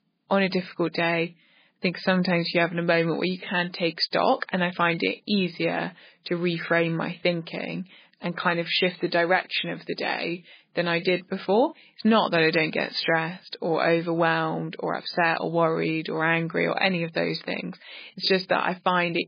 on a difficult day. I think sometimes you have in a moment where you can take stock, and I find it easier to reframe my thinking and kind of shift the direction of the day than I did before. It's not that I don't get stressed or overwhelmed or upset or worried or angry or any of those things. It's just that I find